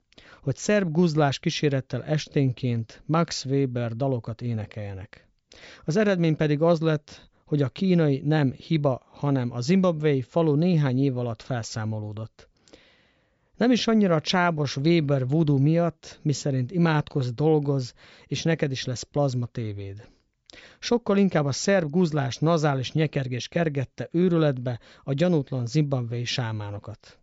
hogy szerb guzlás kísérettel esténként Max Weber dalokat énekeljenek. Az eredmény pedig az lett, hogy a kínai nem hiba, hanem a zimbabwei falu néhány év alatt felszámolódott. Nem is annyira a csábos Weber vudu miatt, miszerint imádkoz, dolgoz, és neked is lesz plazma tévéd. Sokkal inkább a szerv gúzlás, nazál és nyekergés kergette őrületbe a gyanútlan zimbabwei sámánokat.